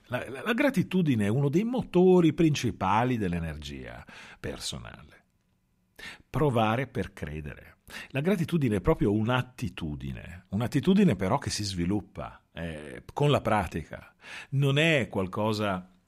La, la, la gratitudine è uno dei motori principali dell'energia personale. Provare per credere. La gratitudine è proprio un'attitudine, un'attitudine però che si sviluppa eh, con la pratica. Non è qualcosa